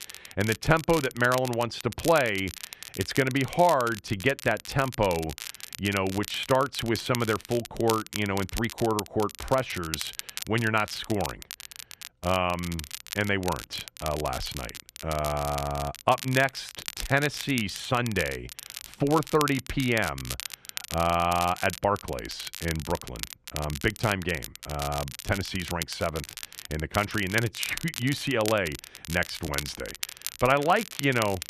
and the tempo that Maryland wants to play—it's going to be hard to get that tempo, you know, which starts with some of their full court, you know, and three-quarter court pressures when you're not scoring, um, and they weren't uh, last night. Uh, up next, Tennessee Sunday, 4:30 p.m. Uh, at Barclays in Brooklyn. Um, big-time game. Uh, tennessee's ranked seventh in the country, and then it's U- ucla next wednesday. but i like, you know,